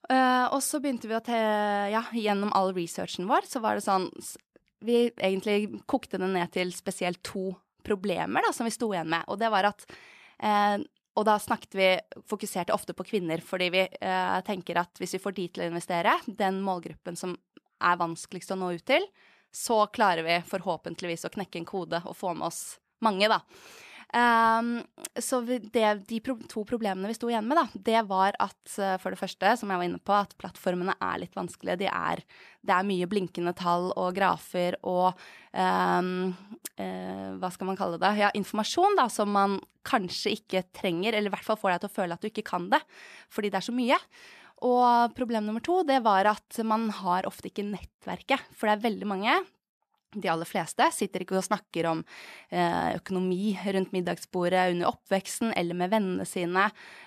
og så begynte vi å te Ja, gjennom all researchen vår, så var det sånn Vi egentlig kokte det ned til spesielt to problemer da, som vi sto igjen med, og det var at uh, og da snakket vi ofte på kvinner, fordi vi eh, tenker at hvis vi får de til å investere, den målgruppen som er vanskeligst å nå ut til, så klarer vi forhåpentligvis å knekke en kode og få med oss mange, da. Um, så det, de to problemene vi sto igjen med, da, det var at for det første, som jeg var inne på, at plattformene er litt vanskelige. De det er mye blinkende tall og grafer og um, uh, Hva skal man kalle det? Da? Ja, informasjon da, som man kanskje ikke trenger, eller i hvert fall får deg til å føle at du ikke kan det, fordi det er så mye. Og problem nummer to, det var at man har ofte ikke nettverket, for det er veldig mange. De aller fleste sitter ikke og snakker om økonomi rundt middagsbordet under oppveksten eller med vennene sine,